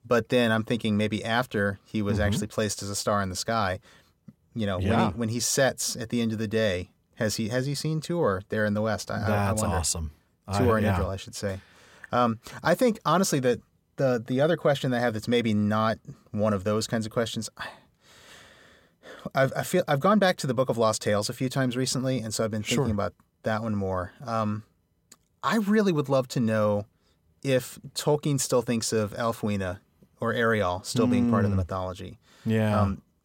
but then i'm thinking maybe after he was mm-hmm. actually placed as a star in the sky you know yeah. when, he, when he sets at the end of the day has he has he seen tour there in the west I, that's I, I awesome tour I, and yeah. Israel, i should say um, i think honestly that the the other question that i have that's maybe not one of those kinds of questions I, I've I feel I've gone back to the Book of Lost Tales a few times recently, and so I've been thinking sure. about that one more. Um, I really would love to know if Tolkien still thinks of Elfwina or Ariel still mm. being part of the mythology. Yeah. Um,